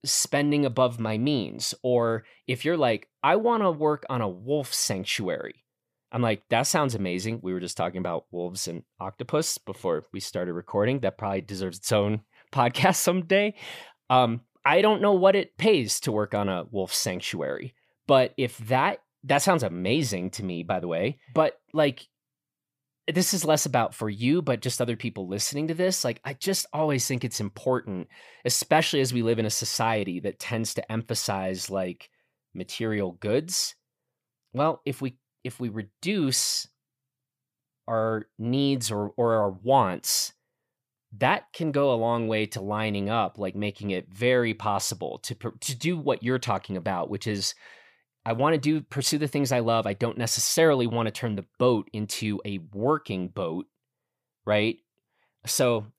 spending above my means or if you're like i want to work on a wolf sanctuary i'm like that sounds amazing we were just talking about wolves and octopus before we started recording that probably deserves its own podcast someday um, i don't know what it pays to work on a wolf sanctuary but if that that sounds amazing to me by the way but like this is less about for you but just other people listening to this like i just always think it's important especially as we live in a society that tends to emphasize like material goods well if we if we reduce our needs or, or our wants, that can go a long way to lining up, like making it very possible to, to do what you're talking about, which is i want to do pursue the things i love. i don't necessarily want to turn the boat into a working boat, right? so